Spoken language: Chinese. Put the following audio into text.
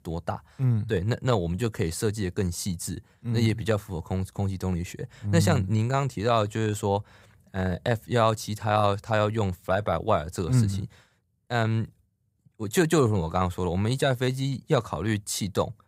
多大，嗯，对。那那我们就可以设计的更细致、嗯，那也比较符合空空气动力学、嗯。那像您刚刚提到，就是说，呃，F 幺幺七它要它要用 fly by wire 这个事情。嗯嗯、um,，我就就是我刚刚说了，我们一架飞机要考虑气动